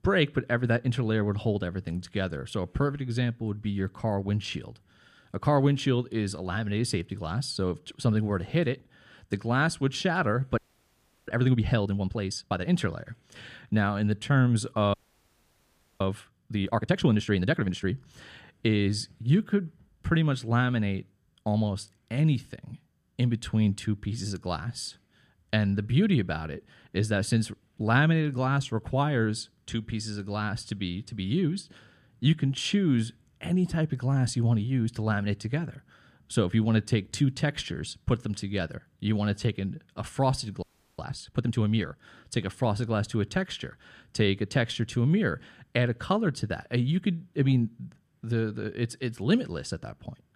break, but every, that interlayer would hold everything together. So, a perfect example would be your car windshield. A car windshield is a laminated safety glass. So, if t- something were to hit it, the glass would shatter, but everything would be held in one place by that interlayer. Now, in the terms of the architectural industry and the decorative industry, is you could pretty much laminate almost anything in between two pieces of glass. And the beauty about it is that since laminated glass requires two pieces of glass to be to be used, you can choose any type of glass you want to use to laminate together. So if you want to take two textures, put them together. You want to take an, a frosted glass, put them to a mirror. Take a frosted glass to a texture. Take a texture to a mirror. Add a color to that. You could I mean the, the it's it's limitless at that point